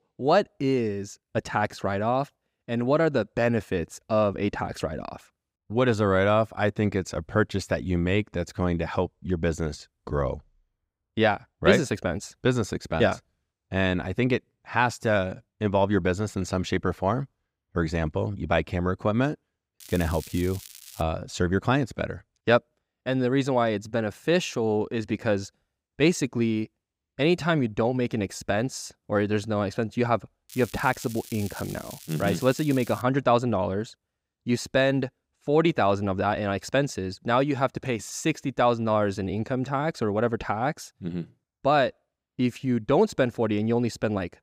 what is a tax write-off and what are the benefits of a tax write-off? What is a write-off? I think it's a purchase that you make that's going to help your business grow yeah right? business expense business expense yeah. and i think it has to involve your business in some shape or form for example you buy camera equipment it's going to help you uh, serve your clients better yep and the reason why it's beneficial is because basically anytime you don't make an expense or there's no expense you have you have taxable income now mm-hmm. right so let's say you make a hundred thousand dollars you spend Forty thousand of that in expenses. Now you have to pay sixty thousand dollars in income tax or whatever tax. Mm-hmm. But if you don't spend forty and you only spend like